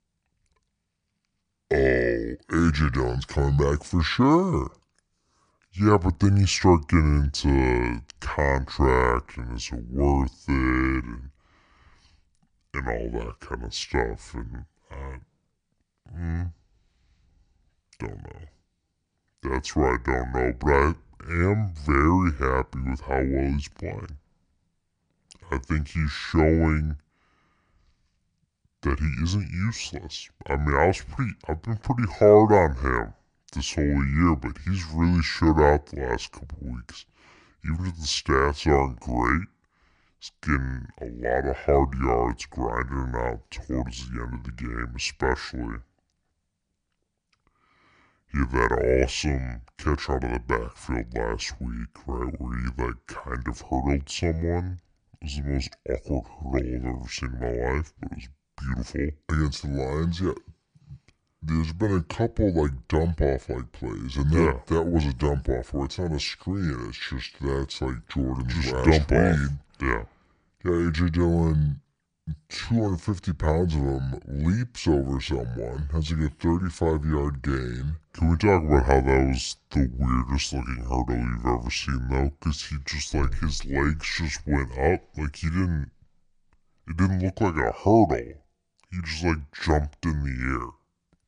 Oh, AJ Don's coming back for sure. Yeah, but then you start getting into contract and is it worth it, and and all that kind of stuff. And I mm, don't know. That's where I don't know. But I am very happy with how well he's playing. I think he's showing that he isn't useless. I mean, I was pretty, I've been pretty hard on him this whole year, but he's really showed out the last couple of weeks. Even if the stats aren't great, he's getting a lot of hard yards, grinding it out towards the end of the game, especially. He had that awesome catch out of the backfield last week, right? Where he like kind of hurdled someone. It was the most awkward hurdle I've ever seen in my life, but it was beautiful. Against the Lions, yeah. There's been a couple like dump off like plays, and that, yeah. that was a dump off where it's not a screen. It's just that's like Jordan's just last speed. Yeah. Yeah, AJ Dillon, 250 pounds of him, leaps over someone, has like a thirty five yard gain. Can we talk about how that was the weirdest looking hurdle you've ever seen though? Because he just like his legs just went up. Like he didn't it didn't look like a hurdle. He just like jumped in the air.